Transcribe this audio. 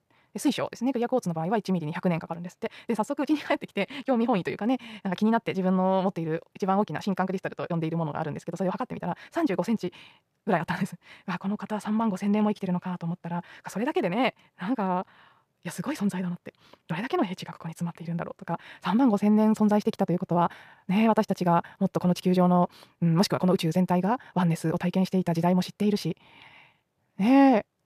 水晶ですね。クリアクォーツの場合は、一ミリに百年かかるんですって、でで早速、家に帰ってきて、興味本位というかね。なんか気になって、自分の持っている一番大きな新刊クリスタルと呼んでいるものがあるんですけど、それを測ってみたら三十五センチ。ぐらいあったんですあこの方3万5,000年も生きてるのかと思ったらそれだけでねなんかいやすごい存在だなってどれだけの平地がここに詰まっているんだろうとか3万5,000年存在してきたということはねえ私たちがもっとこの地球上の、うん、もしくはこの宇宙全体がワンネスを体験していた時代も知っているしねえ